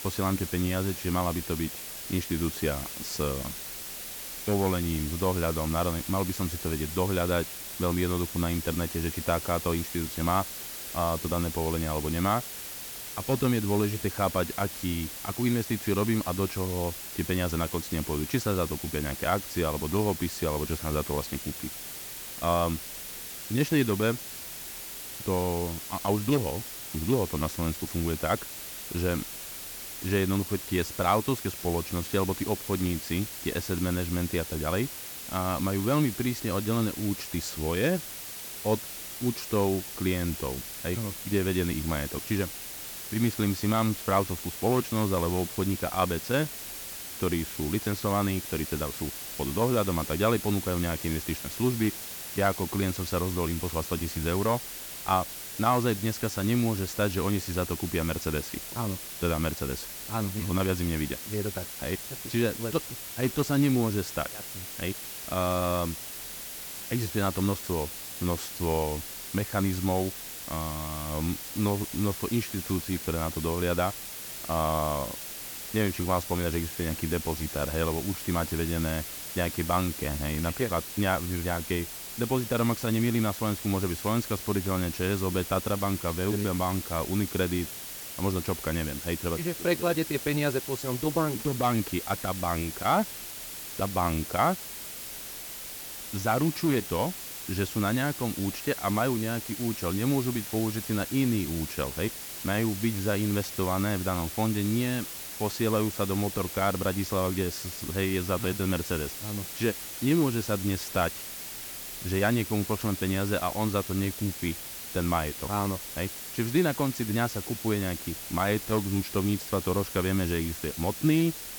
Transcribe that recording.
posielam tie peniaze, čiže mala by to byť inštitúcia s povolením, s dohľadom, nároveň, mal by som si to vedieť dohľadať, veľmi jednoducho na internete, že či takáto inštitúcia má a to dané povolenie alebo nemá. A potom je dôležité chápať, aký, akú investíciu robím a do čoho tie peniaze na konci nepôjdu. Či sa za to kúpia nejaké akcie, alebo dlhopisy, alebo čo sa za to vlastne kúpi. v dnešnej dobe, to, a, a, už dlho, už dlho to na Slovensku funguje tak, že, že jednoducho tie správcovské spoločnosti, alebo tí obchodníci, tie asset managementy a tak ďalej, a majú veľmi prísne oddelené účty svoje od účtov klientov, aj, kde je vedený ich majetok. Čiže vymyslím si, mám správcovskú spoločnosť alebo obchodníka ABC, ktorí sú licencovaní, ktorí teda sú pod dohľadom a tak ďalej, ponúkajú nejaké investičné služby. Ja ako klient som sa rozdolím, im poslať 100 tisíc eur a naozaj dneska sa nemôže stať, že oni si za to kúpia Mercedesy. Áno. Teda Mercedes. Áno. Lebo na viac im nevidia. Je to tak. Hej. Čiže to, hej, to, sa nemôže stať. Hej. Uh, existuje na to množstvo, množstvo mechanizmov, Uh, mno, množstvo inštitúcií, ktoré na to dohliada. A, uh, neviem, či vám spomínať, že existuje nejaký depozitár, lebo už ty máte vedené v nejakej banke, hej, napríklad v nejakej, nejakej Depozitárom, ak sa nemýlim na Slovensku, môže byť Slovenská Sporiteľne, ČSOB, Tatra banka, VUB banka, Unikredit a možno Čopka, neviem. Hej, treba... Čiže spomínať. v preklade tie peniaze posielam do banky. Do banky a tá banka, tá banka zaručuje to, že sú na nejakom účte a majú nejaký účel. Nemôžu byť použité na iný účel. Hej. Majú byť zainvestované v danom fonde, nie posielajú sa do motorkár Bratislava, kde je, hej, je za to jeden Mercedes. Áno. Čiže nemôže sa dnes stať, že ja niekomu pošlem peniaze a on za to nekúpi ten majetok. Áno. Hej. Čiže vždy na konci dňa sa kupuje nejaký majetok z účtovníctva, to rožka vieme, že existuje motný